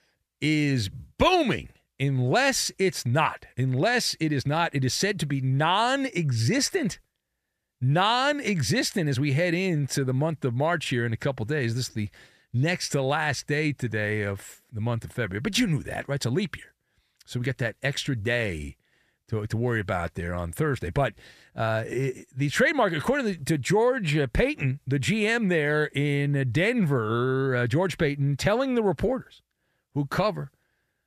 is booming unless it's not. Unless it is not. It is said to be non-existent. Non-existent as we head into the month of March here in a couple days. This is the next to last day today of the month of February. But you knew that, right? It's a leap year. So we get that extra day. To, to worry about there on Thursday. But uh, it, the trademark, according to, the, to George uh, Payton, the GM there in Denver, uh, George Payton telling the reporters who cover